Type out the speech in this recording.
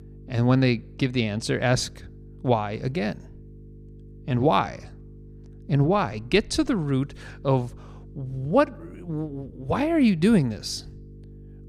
and when they give the answer ask why again and why and why get to the root of what why are you doing this